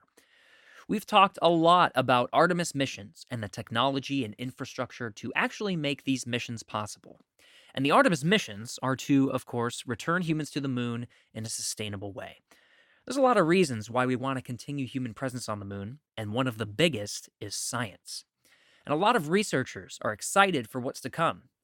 We've talked a lot about Artemis missions and the technology and infrastructure to actually make these missions possible. And the Artemis missions are to, of course, return humans to the moon in a sustainable way. There's a lot of reasons why we want to continue human presence on the moon, and one of the biggest is science. And a lot of researchers are excited for what's to come